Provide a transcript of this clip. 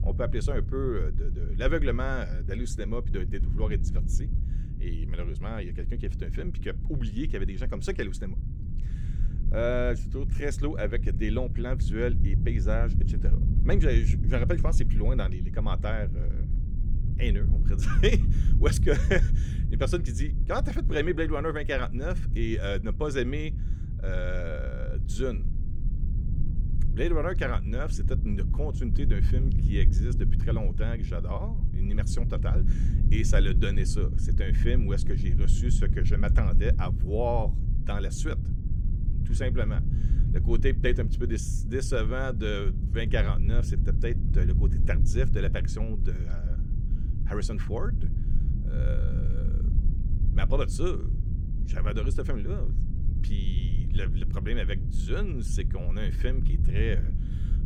on peut appeler ça un peu de, de l'aveuglement d'aller au cinéma et de, de, de, de vouloir être diverti. Et malheureusement, il y a quelqu'un qui a fait un film et qui a oublié qu'il y avait des gens comme ça qui allaient au cinéma. C'est euh, tout. très slow avec des longs plans visuels et paysages, etc. Même, je me rappelle, je pense que c'est plus loin dans les, les commentaires euh, haineux, on pourrait dire. où est-ce qu'il une personne qui dit « Comment t'as fait pour aimer Blade Runner 2049 et euh, ne pas aimer euh, Dune? » Blade Runner 49, c'était une continuité d'un film qui existe depuis très longtemps que j'adore, une immersion totale, et ça le donnait ça. C'est un film où est-ce que j'ai reçu ce que je m'attendais à voir dans la suite, tout simplement. Le côté peut-être un petit peu décevant de 2049, c'était peut-être le côté tardif de l'apparition de Harrison Ford. Euh... Mais à part ça, j'avais adoré ce film-là. Puis le, le problème avec Dune, c'est qu'on a un film qui est très,